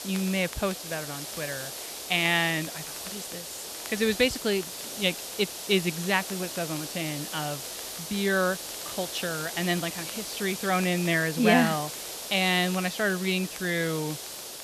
you may have posted about it on twitter and i thought what is this because it was basically like it is exactly what it says on the tin of beer culture and then like kind of history thrown in there as well yeah. and when i started reading through